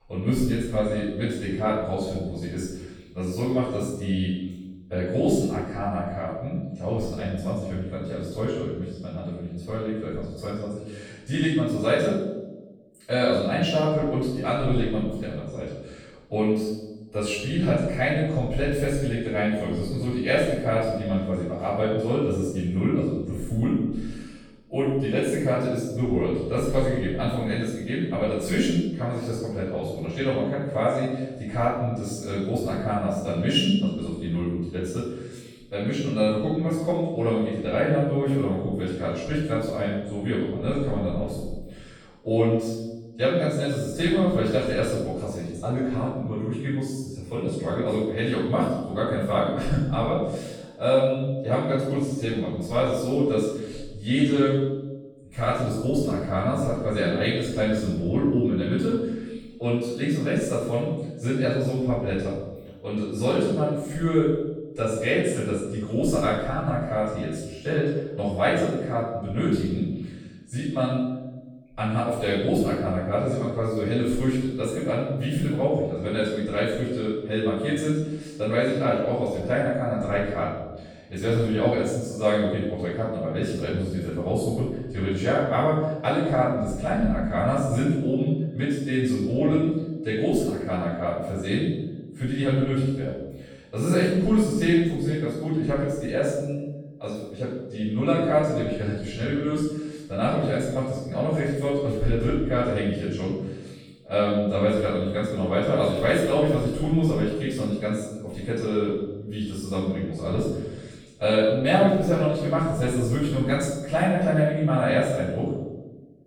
und müssen jetzt quasi mit den Karten rausfinden, wo sie ist. Und das ist so gemacht, dass die äh, großen arcana karten ich glaube es sind 21, wenn mich gerade nicht alles täuscht, aber ich möchte jetzt meine Hand dafür nicht ins Feuer legen, vielleicht fand es auch 22, die legt man zur Seite, äh, also in einen Stapel, und die andere legt man auf die andere Seite. Und das Spiel hat keine komplett festgelegte Reihenfolge. Es ist nur so die erste Karte, die man quasi bearbeiten soll. Das ist die Null, also The Fool. Und die letzte Karte ist The World. Das ist quasi gegeben. Anfang und Ende ist gegeben. Aber dazwischen kann man sich das komplett aussuchen. Da steht auch, man kann quasi die Karten des äh, großen Arcanas dann mischen. Also bis auf die Null und die letzte. Äh, mischen und dann einfach gucken, was kommt. Oder man geht die der Reihe nach durch. Oder man guckt, welche Karte spricht gerade zu einem. So wie auch immer. Ne? Das kann man dann aussuchen. Und... Die haben ein ganz nettes System gemacht, weil ich dachte erst so, boah krass, wenn ich jetzt alle Karten immer durchgehen muss, das ist ja voll der Struggle, also hätte ich auch gemacht, sogar, keine Frage, aber ähm, die haben ein ganz cooles System gemacht und zwar ist es so, dass jede Karte des großen Arkanas hat quasi ein eigenes kleines Symbol oben in der Mitte und links und rechts davon sind erstmal so ein paar Blätter und sollte man für das Rätsel, das die große Arcana-Karte jetzt stellt, noch weitere Karten benötigen, sieht man, an, auf der großen Akana-Karte sieht man quasi so helle Früchte. Das gibt an, wie viele brauche ich? Also wenn da jetzt irgendwie drei Früchte hell markiert sind, dann weiß ich, ah, ich brauche aus dem kleinen Akana drei Karten. Jetzt wäre es natürlich auch ätzend zu sagen, okay, ich brauche drei Karten, aber welche drei muss ich jetzt etwa raussuchen? Theoretisch ja. Aber alle Karten des kleinen Akanas sind oben mit den Symbolen der großen Akana-Karten versehen, für die die halt benötigt werden. Das ist echt ein cooles System, funktioniert ganz gut. Ich habe jetzt die ersten also, ich habe die Nuller-Karte, die habe ich relativ schnell gelöst. Danach habe ich eins gemacht, das ging auch noch recht flott. Und bei der dritten Karte hänge ich jetzt schon. Ähm, da weiß ich gerade noch nicht ganz genau weiter. Also, ich weiß, glaube ich, was ich tun muss, aber ich krieg es noch nicht ganz auf die Kette, wie ich das zusammenbringen muss alles. Äh, und mehr habe ich bisher noch nicht gemacht. Das heißt, das ist wirklich nur ein ganz kleiner, kleiner, minimaler Ersteindruck.